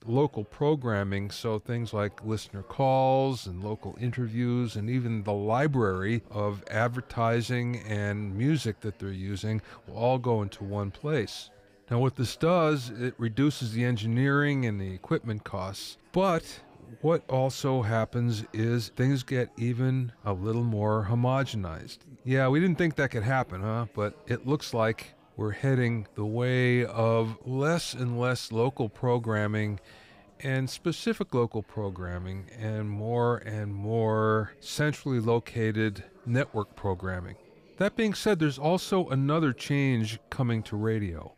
local programming. So things like listener calls and local interviews and even the library of advertising and music that they're using will all go into one place. Now, what this does, it reduces the engineering and the equipment costs. But what also happens is things get even a little more homogenized. Yeah, we didn't think that could happen, huh? But it looks like we're heading the way of less and less local programming and specific local programming and more and more centrally located network programming. That being said, there's also another change coming to radio.